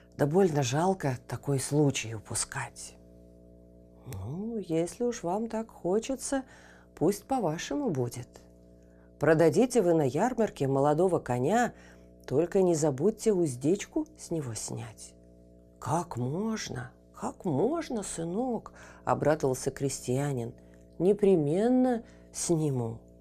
Да больно жалко такой случай упускать. Ну, если уж вам так хочется, пусть по вашему будет. Продадите вы на ярмарке молодого коня, только не забудьте уздечку с него снять. Как можно? «Как можно, сынок?» – обрадовался крестьянин. «Непременно сниму».